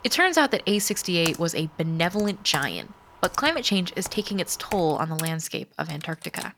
It turns out that A68 was a benevolent giant, but climate change is taking its toll on the landscape of Antarctica.